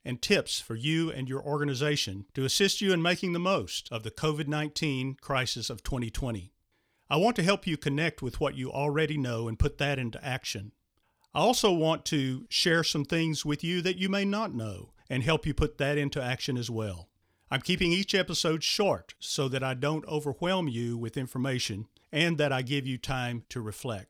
and tips for you and your organization to assist you in making the most of the COVID 19 crisis of 2020. I want to help you connect with what you already know and put that into action. I also want to share some things with you that you may not know and help you put that into action as well. I'm keeping each episode short so that I don't overwhelm you with information and that I give you time to